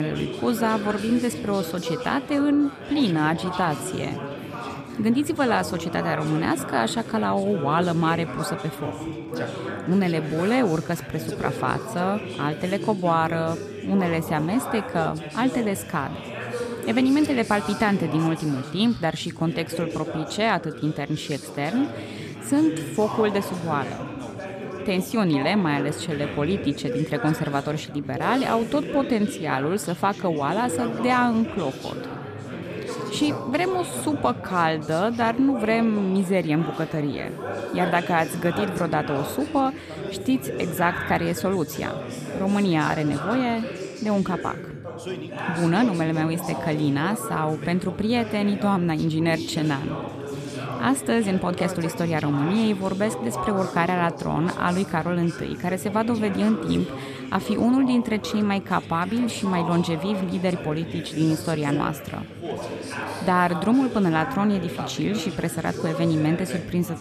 lui Cuza, vorbim despre o societate în plină agitație. Gândiți-vă la societatea românească așa ca la o oală mare pusă pe foc. Unele bule urcă spre suprafață, altele coboară, unele se amestecă, altele scad. Evenimentele palpitante din ultimul timp, dar și contextul propice, atât intern și extern, sunt focul de sub oală, tensiunile, mai ales cele politice dintre conservatori și liberali, au tot potențialul să facă oala să dea în clocot. Și vrem o supă caldă, dar nu vrem mizerie în bucătărie. Iar dacă ați gătit vreodată o supă, știți exact care e soluția. România are nevoie de un capac. Bună, numele meu este Călina sau pentru prietenii doamna inginer Cenan. Astăzi, în podcastul Istoria României, vorbesc despre urcarea la tron a lui Carol I, care se va dovedi în timp a fi unul dintre cei mai capabili și mai longevivi lideri politici din istoria noastră. Dar drumul până la tron e dificil și presărat cu evenimente